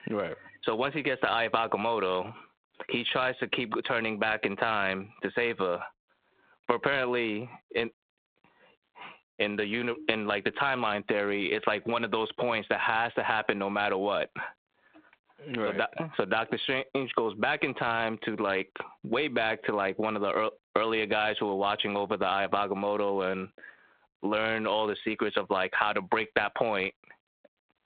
right? So once he gets the eye of he tries to keep turning back in time to save her, but apparently in, in the uni, in like the timeline theory, it's like one of those points that has to happen no matter what. Right. So, do, so, Doctor Strange goes back in time to like way back to like one of the ear, earlier guys who were watching over the Eye of Agamotto and learned all the secrets of like how to break that point.